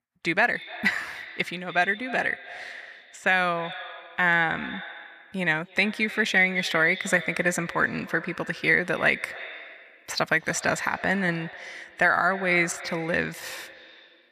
do better. if you know better, do better. So, um, you know, thank you for sharing your story. Cause I think it is important for people to hear that like, stuff like this does happen and there are ways to live